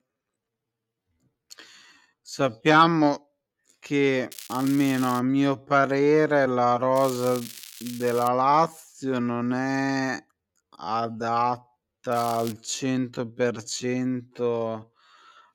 Sappiamo che almeno a mio parere la Rosa della Lazio non è adatta al